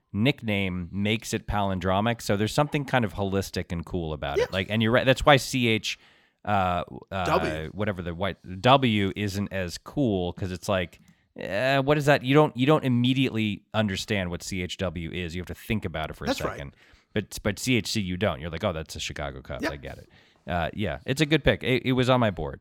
nickname makes it palindromic. So there's something kind of holistic and cool about yep. it. Like and you're right. That's why C H uh, uh, W whatever the white, W isn't as cool because it's like. Uh, what is that? You don't you don't immediately understand what CHW is. You have to think about it for that's a second. Right. But but CHC, you don't. You're like, oh, that's a Chicago Cup. Yep. I get it. Uh, yeah, it's a good pick. It, it was on my board.